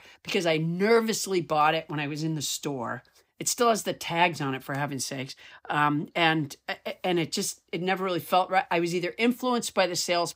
because I nervously bought it when I was in the store. It still has the tags on it, for heaven's sakes, um, and and it just it never really felt right. I was either influenced by the